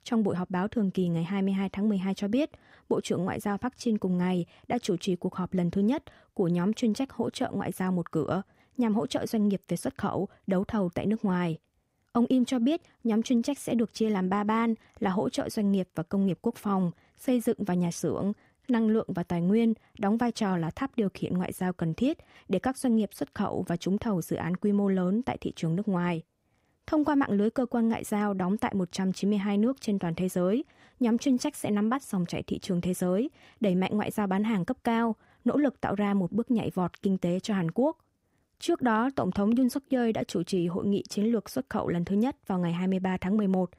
trong buổi họp báo thường kỳ ngày 22 tháng 12 cho biết, Bộ trưởng Ngoại giao Park Jin cùng ngày đã chủ trì cuộc họp lần thứ nhất của nhóm chuyên trách hỗ trợ ngoại giao một cửa nhằm hỗ trợ doanh nghiệp về xuất khẩu đấu thầu tại nước ngoài. Ông Im cho biết nhóm chuyên trách sẽ được chia làm ba ban là hỗ trợ doanh nghiệp và công nghiệp quốc phòng, xây dựng và nhà xưởng, Năng lượng và tài nguyên đóng vai trò là tháp điều khiển ngoại giao cần thiết để các doanh nghiệp xuất khẩu và trúng thầu dự án quy mô lớn tại thị trường nước ngoài. Thông qua mạng lưới cơ quan ngoại giao đóng tại 192 nước trên toàn thế giới, nhóm chuyên trách sẽ nắm bắt dòng chảy thị trường thế giới, đẩy mạnh ngoại giao bán hàng cấp cao, nỗ lực tạo ra một bước nhảy vọt kinh tế cho Hàn Quốc. Trước đó, Tổng thống Yoon Suk Yeol đã chủ trì hội nghị chiến lược xuất khẩu lần thứ nhất vào ngày 23 tháng 11